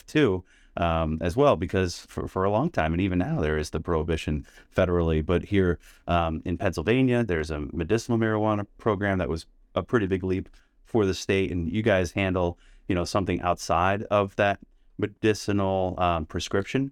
too, um, as well because for for a long time and even now there is the prohibition federally, but here um, in Pennsylvania there's a medicinal marijuana program that was a pretty big leap for the state. And you guys handle you know something outside of that medicinal um, prescription